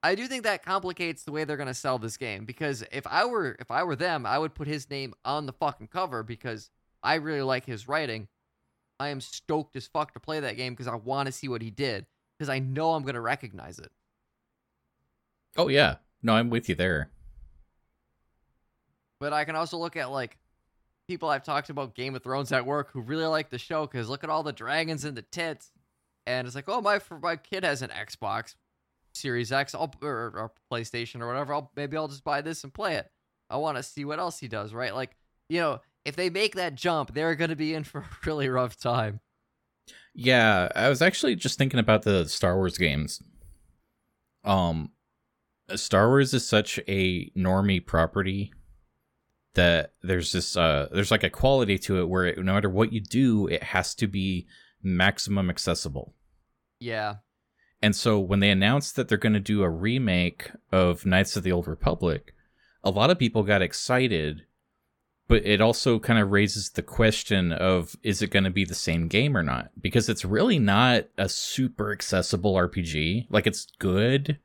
I do think that complicates the way they're going to sell this game, because if I were if I were them, I would put his name on the fucking cover because I really like his writing. I am stoked as fuck to play that game because I want to see what he did, because I know I'm going to recognize it. Oh, yeah. No, I'm with you there. But I can also look at like people I've talked about Game of Thrones at work who really like the show because look at all the dragons in the tits. And it's like, oh, my, my kid has an Xbox series x I'll, or, or playstation or whatever i'll maybe i'll just buy this and play it i want to see what else he does right like you know if they make that jump they're gonna be in for a really rough time yeah i was actually just thinking about the star wars games um star wars is such a normie property that there's this uh there's like a quality to it where it, no matter what you do it has to be maximum accessible. yeah. And so, when they announced that they're going to do a remake of Knights of the Old Republic, a lot of people got excited. But it also kind of raises the question of is it going to be the same game or not? Because it's really not a super accessible RPG. Like, it's good.